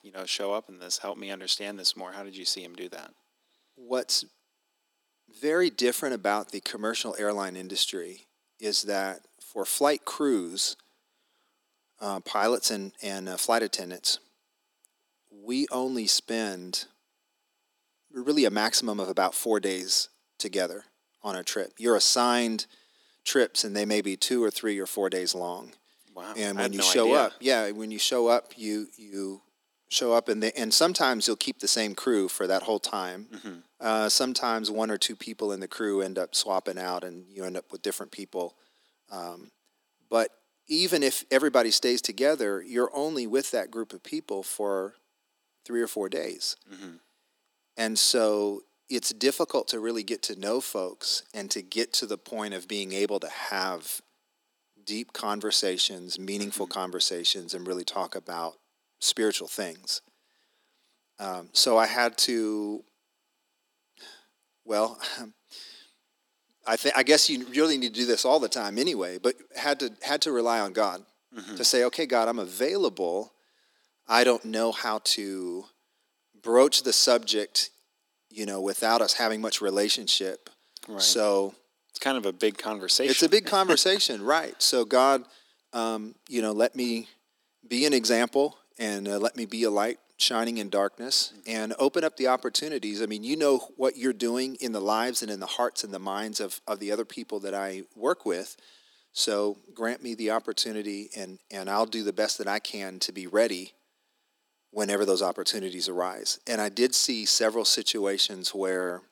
you know, show up in this, help me understand this more. How did you see him do that? What's very different about the commercial airline industry is that for flight crews, uh, pilots and and uh, flight attendants, we only spend really a maximum of about four days together on a trip. You're assigned, trips and they may be two or three or four days long Wow. and when no you show idea. up yeah when you show up you you show up in the, and sometimes you'll keep the same crew for that whole time mm-hmm. uh, sometimes one or two people in the crew end up swapping out and you end up with different people um, but even if everybody stays together you're only with that group of people for three or four days mm-hmm. and so it's difficult to really get to know folks and to get to the point of being able to have deep conversations, meaningful mm-hmm. conversations, and really talk about spiritual things. Um, so I had to. Well, um, I think I guess you really need to do this all the time anyway. But had to had to rely on God mm-hmm. to say, "Okay, God, I'm available. I don't know how to broach the subject." you know without us having much relationship right. so it's kind of a big conversation it's a big conversation right so god um, you know let me be an example and uh, let me be a light shining in darkness mm-hmm. and open up the opportunities i mean you know what you're doing in the lives and in the hearts and the minds of, of the other people that i work with so grant me the opportunity and and i'll do the best that i can to be ready whenever those opportunities arise and i did see several situations where